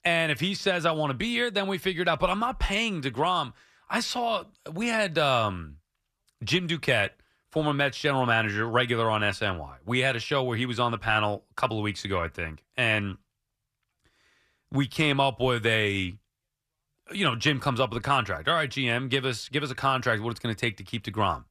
And if he says I want to be here, then we figure it out. But I'm not paying DeGrom. I saw, we had. um Jim Duquette, former Mets General Manager, regular on SNY. We had a show where he was on the panel a couple of weeks ago, I think. And we came up with a you know, Jim comes up with a contract. All right, GM, give us, give us a contract, what it's going to take to keep DeGrom.